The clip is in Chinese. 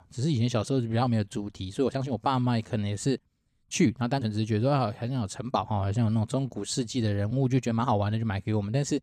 ，只是以前小时候就比较没有主题，所以我相信我爸妈也可能也是去，他单纯只是觉得哦，好像有城堡，哦，好像有那种中古世纪的人物，就觉得蛮好玩的，就买给我们，但是